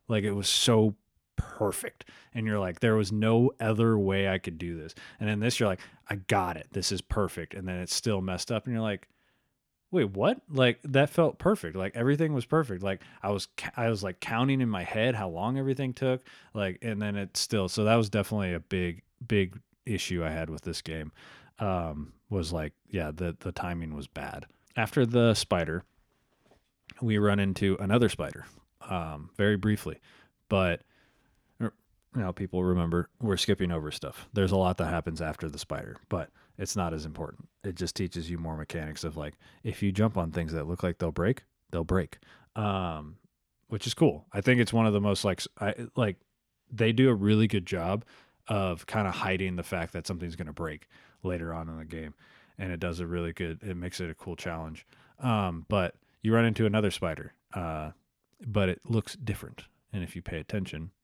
like it was so perfect and you're like there was no other way i could do this and then this you're like i got it this is perfect and then it's still messed up and you're like wait what like that felt perfect like everything was perfect like i was ca- i was like counting in my head how long everything took like and then it's still so that was definitely a big big Issue I had with this game um, was like, yeah, the the timing was bad. After the spider, we run into another spider um, very briefly, but you now people remember we're skipping over stuff. There's a lot that happens after the spider, but it's not as important. It just teaches you more mechanics of like, if you jump on things that look like they'll break, they'll break, um, which is cool. I think it's one of the most like, I like they do a really good job. Of kind of hiding the fact that something's going to break later on in the game. And it does a really good, it makes it a cool challenge. Um, but you run into another spider, uh, but it looks different. And if you pay attention,